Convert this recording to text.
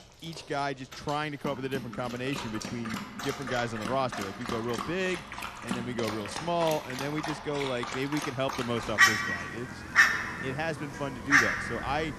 each guy just trying to come up with a different combination between different guys on the roster. Like we go real big, and then we go real small, and then we just go like maybe we can help the most off this guy. It's it has been fun to do that. So I